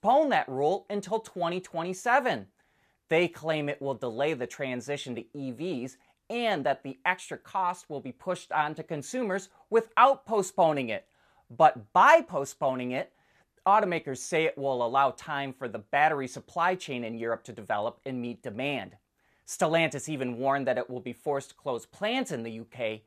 that rule until 2027. They claim it will delay the transition to EVs and that the extra cost will be pushed on to consumers without postponing it but by postponing it automakers say it will allow time for the battery supply chain in europe to develop and meet demand stellantis even warned that it will be forced to close plants in the uk